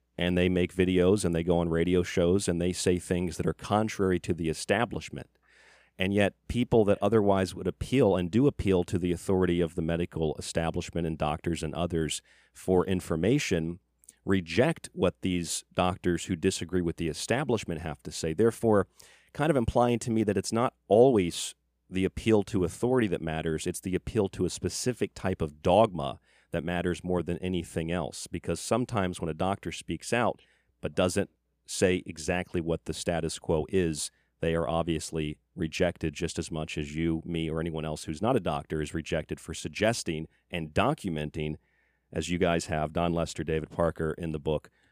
and they make videos and they go on radio shows and they say things that are contrary to the establishment. And yet, people that otherwise would appeal and do appeal to the authority of the medical establishment and doctors and others for information reject what these doctors who disagree with the establishment have to say. Therefore, kind of implying to me that it's not always. The appeal to authority that matters. It's the appeal to a specific type of dogma that matters more than anything else. Because sometimes when a doctor speaks out but doesn't say exactly what the status quo is, they are obviously rejected just as much as you, me, or anyone else who's not a doctor is rejected for suggesting and documenting, as you guys have, Don Lester, David Parker, in the book,